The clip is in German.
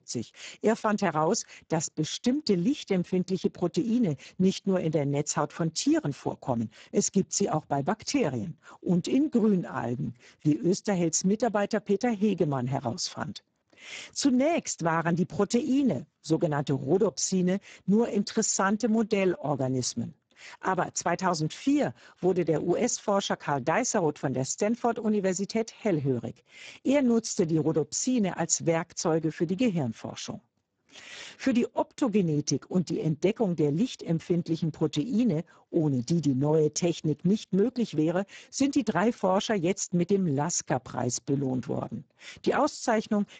Er fand heraus, dass bestimmte lichtempfindliche Proteine nicht nur in der Netzhaut von Tieren vorkommen, es gibt sie auch bei Bakterien und in Grünalgen, wie Österhelds Mitarbeiter Peter Hegemann herausfand. Zunächst waren die Proteine, sogenannte Rhodopsine, nur interessante Modellorganismen. Aber 2004 wurde der US-Forscher Karl Deisseroth von der Stanford-Universität hellhörig. Er nutzte die Rhodopsine als Werkzeuge für die Gehirnforschung. Für die Optogenetik und die Entdeckung der lichtempfindlichen Proteine, ohne die die neue Technik nicht möglich wäre, sind die drei Forscher jetzt mit dem Lasker-Preis belohnt worden. Die Auszeichnung